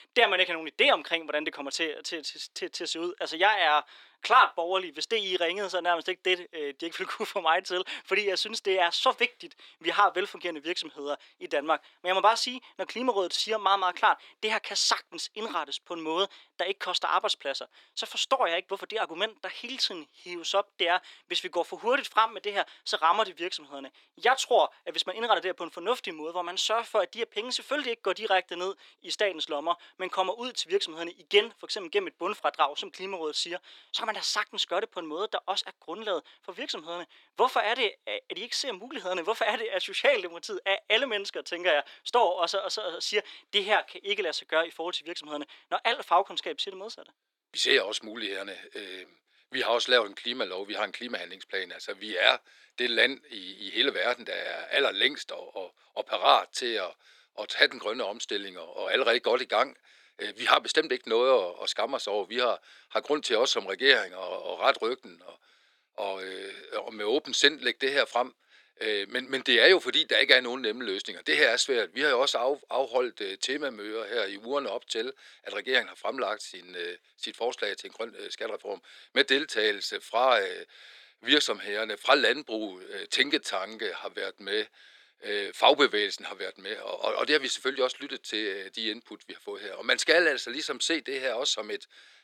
der man ikke har nogen idé omkring, hvordan det kommer til, til, til, til, til at se ud. Altså, jeg er klart borgerlig. Hvis det I ringede, så er det nærmest ikke det, de ikke ville kunne få mig til. Fordi jeg synes, det er så vigtigt, at vi har velfungerende virksomheder i Danmark. Men jeg må bare sige, når Klimarådet siger meget, meget klart, at det her kan sagtens indrettes på en måde, der ikke koster arbejdspladser, så forstår jeg ikke, hvorfor det argument, der hele tiden hives op, det er, hvis vi går for hurtigt frem med det her, så rammer det virksomhederne. Jeg tror, at hvis man indretter det her på en fornuftig måde, hvor man sørger for, at de her penge selvfølgelig ikke går direkte ned i statens lommer, men kommer ud til virksomhederne igen, for eksempel gennem et bundfradrag, som Klimarådet siger, så har man da sagtens gøre det på en måde, der også er grundlaget for virksomhederne. Hvorfor er det, at de ikke ser mulighederne? Hvorfor er det, at Socialdemokratiet af alle mennesker, tænker jeg, står og, så, siger, at det her kan ikke lade sig gøre i forhold til virksomhederne, når alt fagkundskab vi ser også mulighederne. Vi har også lavet en klimalov. Vi har en klimahandlingsplan. Altså, vi er det land i hele verden, der er aller længst og parat til at tage den grønne omstilling og allerede godt i gang. Vi har bestemt ikke noget at skamme os over. Vi har grund til os som regering og ret ryggen og med åben sind lægge det her frem. Men, men det er jo fordi, der ikke er nogen nemme løsninger. Det her er svært. Vi har jo også af, afholdt uh, temamøder her i ugerne op til, at regeringen har fremlagt sin, uh, sit forslag til en grøn uh, skattereform med deltagelse fra uh, virksomhederne, fra landbrug, uh, tænketanke har været med, uh, fagbevægelsen har været med, og, og, og det har vi selvfølgelig også lyttet til uh, de input, vi har fået her. Og man skal altså ligesom se det her også som et